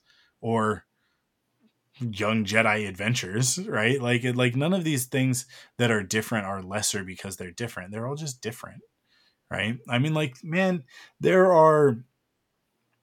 or young jedi adventures, right like it like none of these things that are different are lesser because they're different. they're all just different, right I mean like man there are